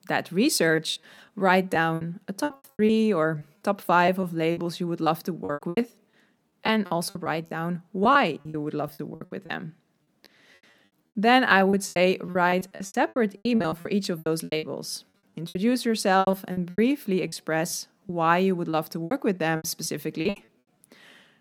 that research, write down a top three or top five of labels you would love to work with, and also write down why you would love to work with them. Then I would say write a separate email for each of those labels. Introduce yourself and briefly express why you would love to work with them specifically